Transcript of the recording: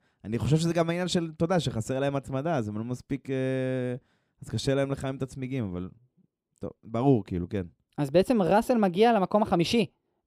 אני חושב שזה גם העניין של תודה, שחסר להם הצמדה, אז הם לא מספיק... אז קשה להם לחיים את הצמיגים, אבל... טוב, ברור, כאילו, כן. אז בעצם ראסל מגיע למקום החמישי.